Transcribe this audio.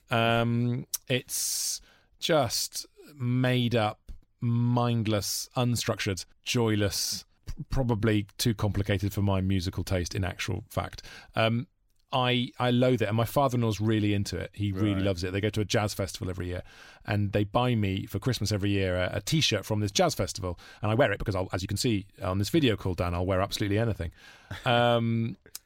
it's just made up, mindless, unstructured, joyless, p- probably too complicated for my musical taste in actual fact. Um, I, I loathe it and my father-in-law's really into it he right. really loves it they go to a jazz festival every year and they buy me for Christmas every year a, a t-shirt from this jazz festival and I wear it because I'll as you can see on this video called Dan I'll wear absolutely anything um,